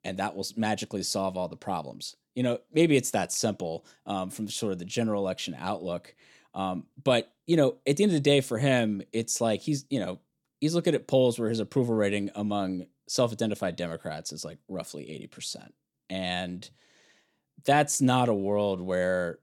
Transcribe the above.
and that will magically solve all the problems. You know, maybe it's that simple um, from sort of the general election outlook. Um, but you know, at the end of the day, for him, it's like he's you know he's looking at polls where his approval rating among self-identified Democrats is like roughly eighty percent, and that's not a world where